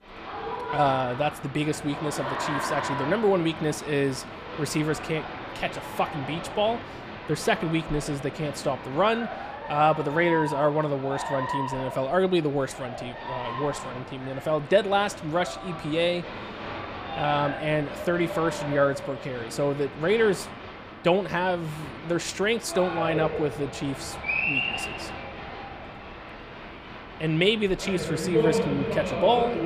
Uh, that's the biggest weakness of the Chiefs. Actually, their number one weakness is receivers can't catch a fucking beach ball. Their second weakness is they can't stop the run. Uh, but the Raiders are one of the worst run teams in the NFL. Arguably, the worst run team, uh, worst running team in the NFL. Dead last in rush EPA. Um, and 31st in yards per carry. So the Raiders don't have their strengths, don't line up with the Chiefs' weaknesses. And maybe the Chiefs' receivers can catch a ball,